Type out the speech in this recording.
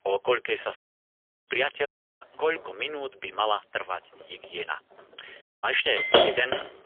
o koľkej sa priateľmi a koľko minút by mala trvať hygiena. a ešte jeden